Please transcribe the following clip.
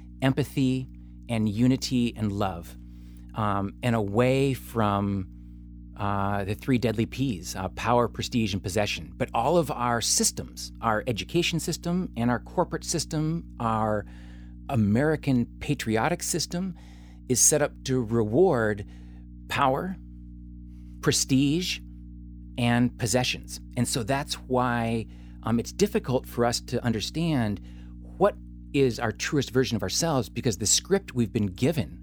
empathy and unity and love um, and away from uh, the three deadly P's uh, power, prestige, and possession. But all of our systems, our education system and our corporate system, our American patriotic system is set up to reward power, prestige, and possessions. And so that's why um, it's difficult for us to understand what is our truest version of ourselves because the script we've been given.